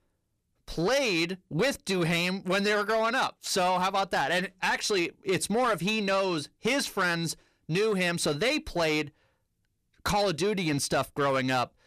played with duhame when they were growing up so how about that and actually it's more of he knows his friends knew him so they played call of duty and stuff growing up